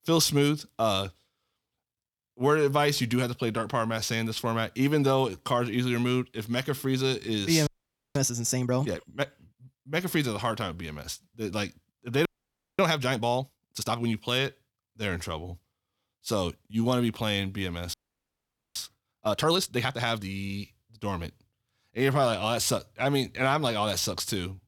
Feels smooth. Uh Word of advice: You do have to play Dark Power Mass in this format, even though cards are easily removed. If Mecha Frieza is BMS is insane, bro. Yeah, Me- Mecha Frieza is a hard time with BMS. They're like, if they don't have Giant Ball to stop it when you play it, they're in trouble. So, you want to be playing BMS. Uh Turlist, they have to have the dormant. And you're probably like, oh that sucks. I mean, and I'm like, oh that sucks too.